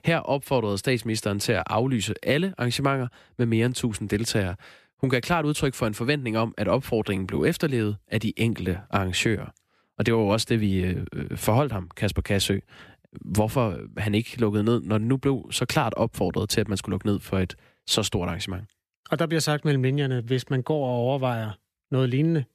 Her opfordrede statsministeren til at aflyse alle arrangementer med mere end 1000 deltagere. Hun gav klart udtryk for en forventning om, at opfordringen blev efterlevet af de enkelte arrangører. Og det var jo også det, vi øh, forholdt ham, Kasper Kassø hvorfor han ikke lukkede ned, når det nu blev så klart opfordret til, at man skulle lukke ned for et så stort arrangement. Og der bliver sagt mellem linjerne, at hvis man går og overvejer noget lignende,